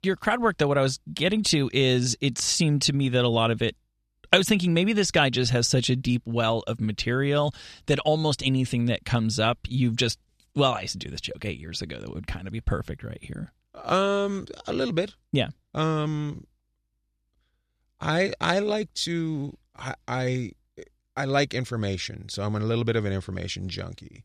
your crowd work though. What I was getting to is, it seemed to me that a lot of it. I was thinking maybe this guy just has such a deep well of material that almost anything that comes up, you've just. Well, I used to do this joke eight years ago that would kind of be perfect right here. Um a little bit. Yeah. Um I I like to I I, I like information, so I'm a little bit of an information junkie.